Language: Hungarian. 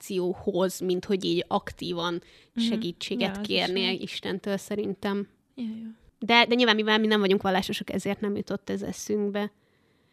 mint hogy így aktívan segítséget mm-hmm. ja, kérnék is Istentől, így. szerintem. Ja, ja. De, de nyilván, mivel mi nem vagyunk vallásosok, ezért nem jutott ez eszünkbe.